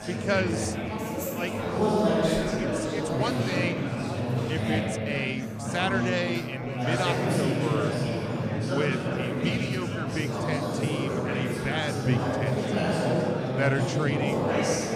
because like it's it's one thing if it's a Saturday in mid-october, with a mediocre Big Ten team and a bad Big Ten team that are trading